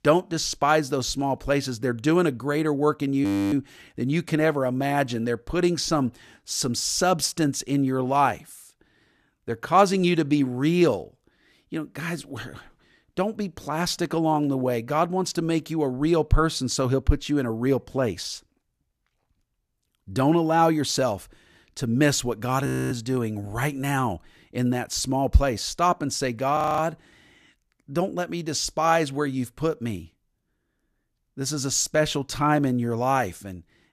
don't despise those small places they're doing a greater work in you than you can ever imagine they're putting some some substance in your life they're causing you to be real. You know, guys, don't be plastic along the way. God wants to make you a real person so he'll put you in a real place. Don't allow yourself to miss what God is doing right now in that small place. Stop and say, "God, don't let me despise where you've put me." This is a special time in your life and